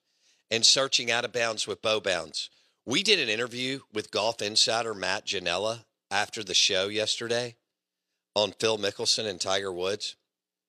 and searching out of bounds with Bow Bounds. We did an interview with Golf Insider Matt Janella after the show yesterday on Phil Mickelson and Tiger Woods,